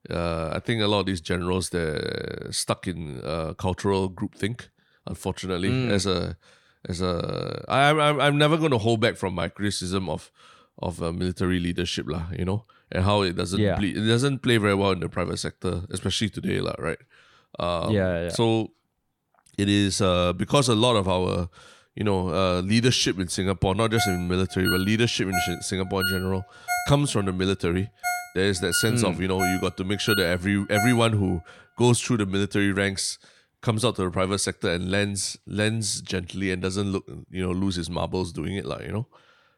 I think a lot of these generals they're stuck in uh, cultural groupthink, unfortunately. Mm. As a as a I I'm, I'm never gonna hold back from my criticism of of uh, military leadership la, you know, and how it doesn't yeah. play, it doesn't play very well in the private sector, especially today, lah, right? Uh yeah, yeah. so it is uh, because a lot of our you know, uh, leadership in Singapore, not just in military, but leadership in sh- Singapore in general comes from the military. There is that sense mm. of, you know, you got to make sure that every everyone who goes through the military ranks comes out to the private sector and lands, lands gently and doesn't look, you know, lose his marbles doing it, like, you know. Um,